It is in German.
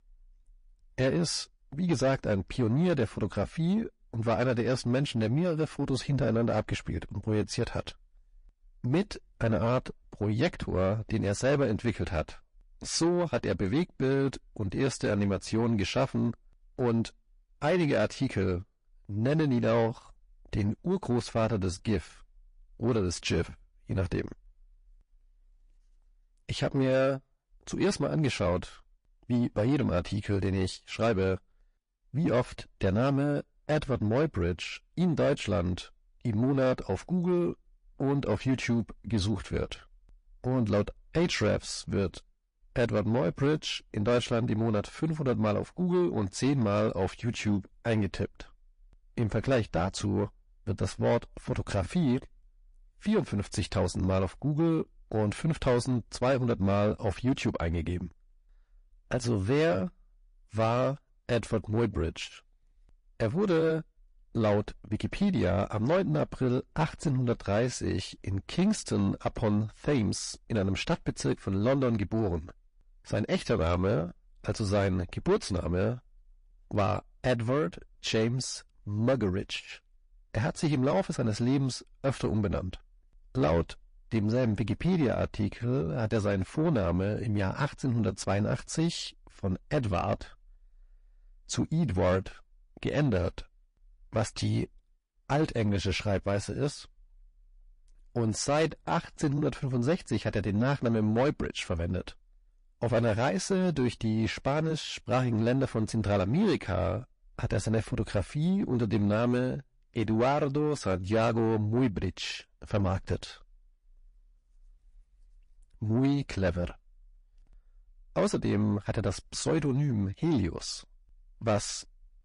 Er ist, wie gesagt, ein Pionier der Fotografie und war einer der ersten Menschen, der mehrere Fotos hintereinander abgespielt und projiziert hat. Mit einer Art Projektor, den er selber entwickelt hat. So hat er Bewegtbild und erste Animationen geschaffen und einige Artikel. Nennen ihn auch den Urgroßvater des GIF oder des GIF, je nachdem. Ich habe mir zuerst mal angeschaut, wie bei jedem Artikel, den ich schreibe, wie oft der Name Edward Moybridge in Deutschland im Monat auf Google und auf YouTube gesucht wird. Und laut Ahrefs wird Edward Moybridge in Deutschland im Monat 500 Mal auf Google und 10 Mal auf YouTube eingetippt. Im Vergleich dazu wird das Wort Fotografie 54.000 Mal auf Google und 5.200 Mal auf YouTube eingegeben. Also wer war Edward Muybridge? Er wurde laut Wikipedia am 9. April 1830 in Kingston upon Thames in einem Stadtbezirk von London geboren. Sein echter Name, also sein Geburtsname, war Edward James Muggeridge. Er hat sich im Laufe seines Lebens öfter umbenannt. Laut demselben Wikipedia-Artikel hat er seinen Vorname im Jahr 1882 von Edward zu Edward geändert, was die altenglische Schreibweise ist, und seit 1865 hat er den Nachnamen Moybridge verwendet. Auf einer Reise durch die spanischsprachigen Länder von Zentralamerika hat er seine Fotografie unter dem Namen Eduardo Santiago Muybridge vermarktet. Muy clever. Außerdem hat er das Pseudonym Helios, was